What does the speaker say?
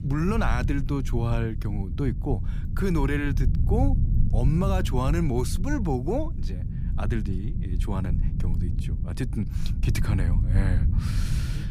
물론 아들도 좋아할 경우도 있고 그 노래를 듣고 엄마가 좋아하는 모습을 보고 이제 아들들이 좋아하는 경우도 있죠 어쨌든 기특하네요 예.